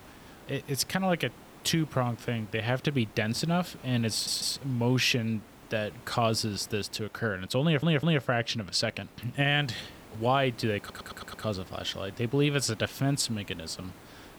It, it's kind of like a. Two pronged thing. They have to be dense enough, and it's motion that causes this to occur. And it's only a fraction of a second. And why do they cause a flashlight? They believe it's a defense mechanism